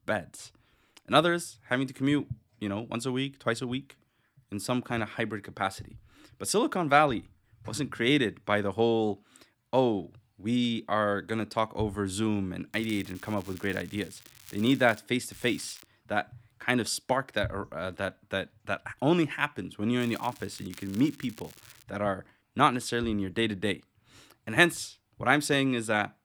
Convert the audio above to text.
beds, and others having to commute, you know, once a week, twice a week, in some kind of hybrid capacity. But Silicon Valley wasn't created by the whole, oh, we are gonna talk over Zoom and ideate and come up with great ideas. They need that face-to-face, that kind of spark that uh, that that that only happens when you're in the office and you can meet people that are not necessarily in your day-to-day. And hence, what I'm saying is that